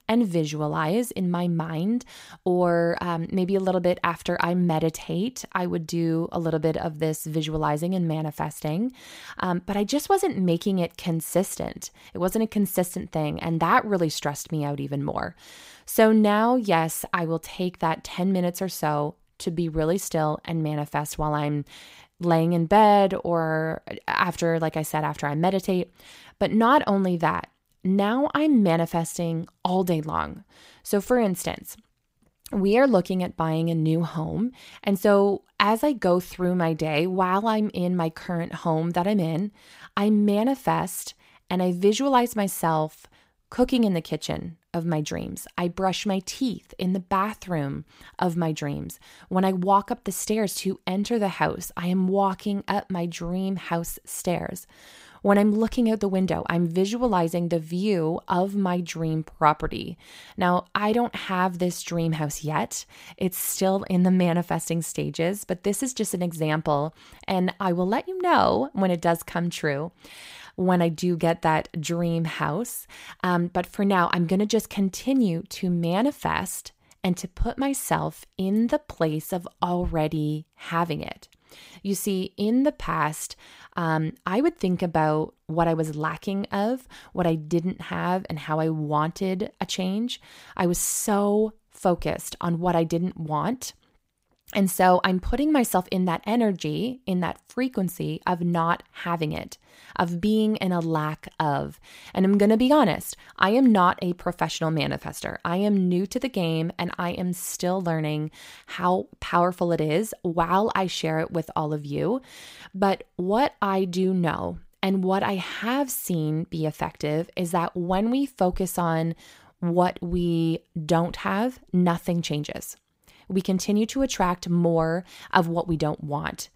and visualize in my mind, or um, maybe a little bit after I meditate, I would do a little bit of this visualizing and manifesting um, but I just wasn't making it consistent it wasn't a consistent thing, and that really stressed me out even more. So now, yes, I will take that 10 minutes or so to be really still and manifest while I'm laying in bed or after, like I said, after I meditate. But not only that, now I'm manifesting all day long. So, for instance, we are looking at buying a new home. And so, as I go through my day while I'm in my current home that I'm in, I manifest and I visualize myself cooking in the kitchen. Of my dreams. I brush my teeth in the bathroom of my dreams. When I walk up the stairs to enter the house, I am walking up my dream house stairs. When I'm looking out the window, I'm visualizing the view of my dream property. Now, I don't have this dream house yet, it's still in the manifesting stages, but this is just an example, and I will let you know when it does come true. When I do get that dream house. Um, but for now, I'm going to just continue to manifest and to put myself in the place of already having it. You see, in the past, um, I would think about what I was lacking of, what I didn't have, and how I wanted a change. I was so focused on what I didn't want. And so I'm putting myself in that energy, in that frequency of not having it, of being in a lack of. And I'm going to be honest, I am not a professional manifester. I am new to the game and I am still learning how powerful it is while I share it with all of you. But what I do know and what I have seen be effective is that when we focus on what we don't have, nothing changes. We continue to attract more of what we don't want.